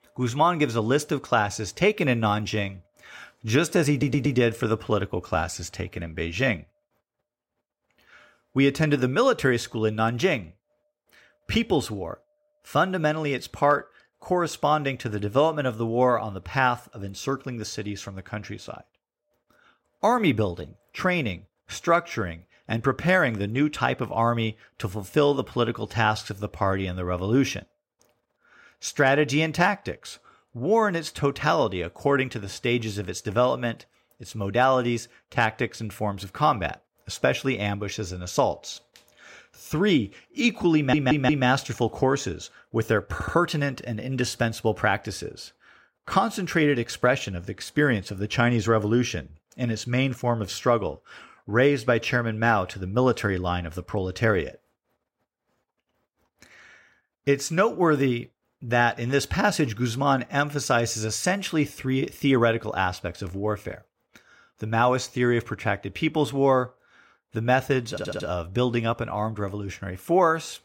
Guzman gives a list of classes taken in Nanjing, just as he did for the political classes taken in Beijing. We attended the military school in Nanjing. People's War, fundamentally its part corresponding to the development of the war on the path of encircling the cities from the countryside. Army building, training, structuring, and preparing the new type of army to fulfill the political tasks of the party and the revolution. Strategy and tactics war in its totality according to the stages of its development its modalities tactics and forms of combat especially ambushes and assaults three equally masterful courses with their pertinent and indispensable practices concentrated expression of the experience of the chinese revolution and its main form of struggle raised by chairman mao to the military line of the proletariat. its noteworthy. That in this passage, Guzman emphasizes essentially three theoretical aspects of warfare the Maoist theory of protracted people's war, the methods of building up an armed revolutionary force,